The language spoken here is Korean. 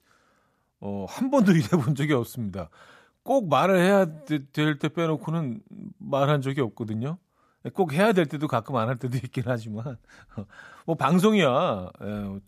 어, 한 번도 일해본 적이 없습니다. 꼭 말을 해야 될때 빼놓고는 말한 적이 없거든요. 꼭 해야 될 때도 가끔 안할 때도 있긴 하지만, 뭐, 방송이야. 네,